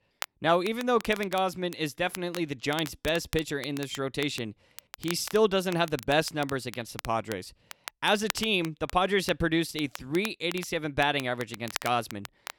Now, even though Kevin Gosman is definitely the Giants' best pitcher in this rotation. He still doesn't have the best numbers against the Padres. As a team, the Padres have produced a 387 batting average against Gosman.